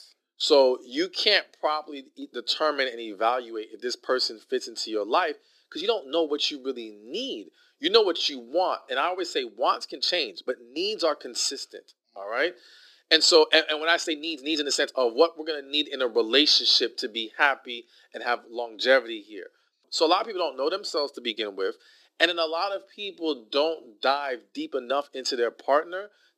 So you can't properly determine and evaluate if this person fits into your life because you don't know what you really need. You know what you want. And I always say wants can change, but needs are consistent. All right. And so, and, and when I say needs, needs in the sense of what we're going to need in a relationship to be happy and have longevity here. So a lot of people don't know themselves to begin with. And then a lot of people don't dive deep enough into their partner